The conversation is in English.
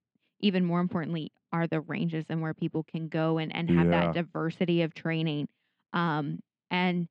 even more importantly are the ranges and where people can go and, and have yeah. that diversity of training. Um, and